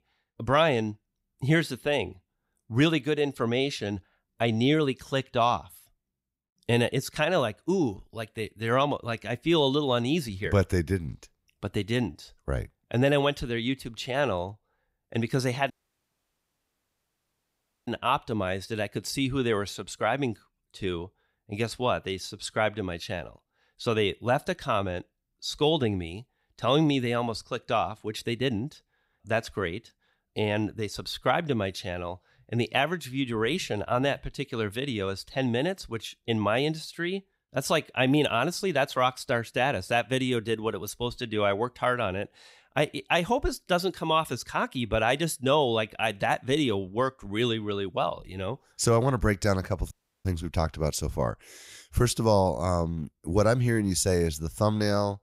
Brian, here's the thing really good information. I nearly clicked off. And it's kind of like, ooh, like they're almost like I feel a little uneasy here. But they didn't. But they didn't. Right. And then I went to their YouTube channel, and because they hadn't optimized it, I could see who they were subscribing to. And guess what? They subscribed to my channel. So they left a comment. Scolding me, telling me they almost clicked off, which they didn't. That's great, and they subscribed to my channel. And the average view duration on that particular video is ten minutes, which in my industry, that's like—I mean, honestly, that's rock star status. That video did what it was supposed to do. I worked hard on it. I—I I hope it doesn't come off as cocky, but I just know, like, I, that video worked really, really well. You know. So I want to break down a couple of things we've talked about so far. First of all, um, what I'm hearing you say is the thumbnail